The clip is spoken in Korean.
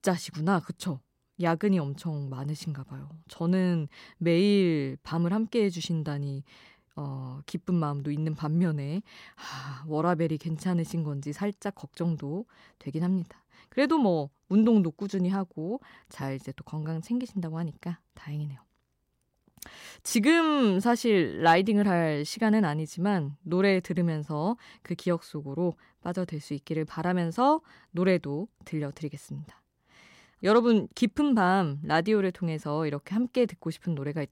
그렇죠. 야근이 엄청 많으신가 봐요. 저는 매일 밤을 함께 해 주신다니 어, 기쁜 마음도 있는 반면에 아, 워라벨이 괜찮으신 건지 살짝 걱정도 되긴 합니다. 그래도 뭐 운동도 꾸준히 하고 잘 이제 또 건강 챙기신다고 하니까 다행이네요. 지금 사실 라이딩을 할 시간은 아니지만 노래 들으면서 그 기억 속으로 빠져들 수 있기를 바라면서 노래도 들려드리겠습니다. 여러분, 깊은 밤 라디오를 통해서 이렇게 함께 듣고 싶은 노래가